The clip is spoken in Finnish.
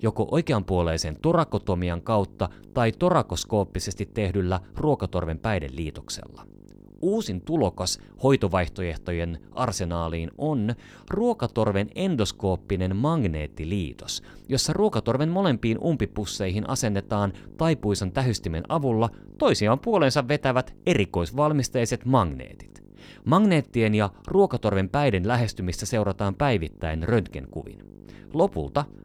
joko oikeanpuoleisen torakotomian kautta tai torakoskooppisesti tehdyllä ruokatorven liitoksella. Uusin tulokas hoitovaihtoehtojen arsenaaliin on ruokatorven endoskooppinen magneettiliitos, jossa ruokatorven molempiin umpipusseihin asennetaan taipuisan tähystimen avulla toisiaan puolensa vetävät erikoisvalmisteiset magneetit. Magneettien ja ruokatorven päiden lähestymistä seurataan päivittäin röntgenkuvin. Lopulta